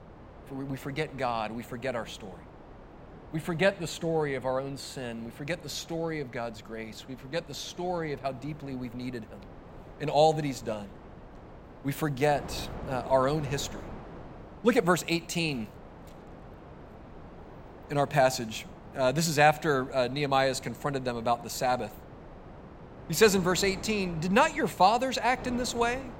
we forget God, we forget our story. We forget the story of our own sin. We forget the story of God's grace. We forget the story of how deeply we've needed him and all that he's done. We forget uh, our own history. Look at verse 18 in our passage. Uh, this is after uh, Nehemiah's confronted them about the Sabbath. He says in verse 18, "'Did not your fathers act in this